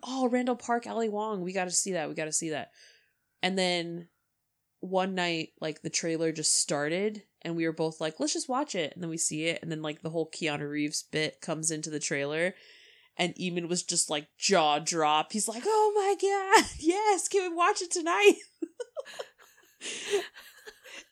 "Oh, Randall Park, Ali Wong, we got to see that. We got to see that." And then one night, like the trailer just started, and we were both like, "Let's just watch it." And then we see it, and then like the whole Keanu Reeves bit comes into the trailer, and Eamon was just like jaw drop. He's like, "Oh my god, yes, can we watch it tonight?"